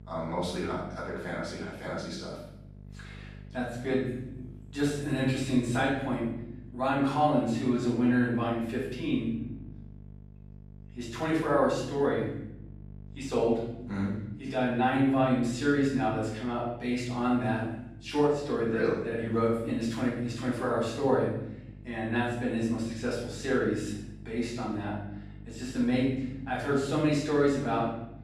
um, mostly high, epic fantasy, high fantasy stuff. That's good. Just an interesting side point, Ron Collins, who was a winner in Volume 15. His 24-hour story, he sold. Mm-hmm. He's got a nine-volume series now that's come out based on that short story that, really? that he wrote in his 20 his 24-hour story, and that's been his most successful series based on that. It's just a mate. I've heard so many stories about